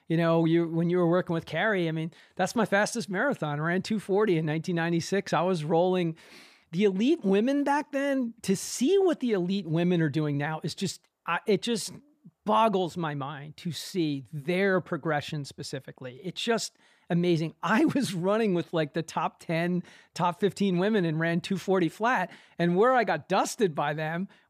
You know, you, when you were working with Carrie, I mean, that's my fastest marathon, I ran 240 in 1996. I was rolling the elite women back then. To see what the elite women are doing now is just, I, it just boggles my mind to see their progression specifically. It's just, Amazing. I was running with like the top 10, top 15 women and ran 240 flat. And where I got dusted by them